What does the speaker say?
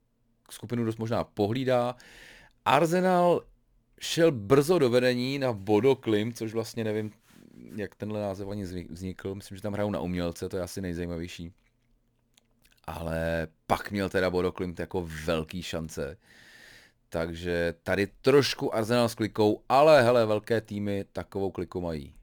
skupinu dost možná pohlídá. Arsenal šel brzo do vedení na Bodoklim, což vlastně nevím jak tenhle název ani vznikl. Myslím, že tam hrajou na umělce, to je asi nejzajímavější. Ale pak měl teda Bodo Clint jako velký šance. Takže tady trošku Arsenal s klikou, ale hele, velké týmy takovou kliku mají.